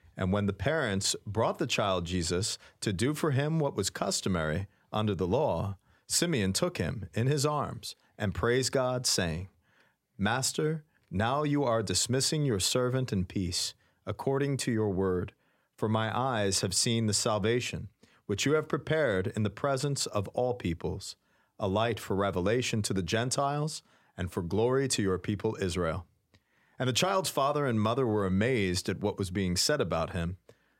And when the parents brought the child Jesus to do for him what was customary under the law, Simeon took him in his arms and praised God, saying, Master, now you are dismissing your servant in peace, according to your word, for my eyes have seen the salvation. Which you have prepared in the presence of all peoples, a light for revelation to the Gentiles and for glory to your people Israel. And the child's father and mother were amazed at what was being said about him.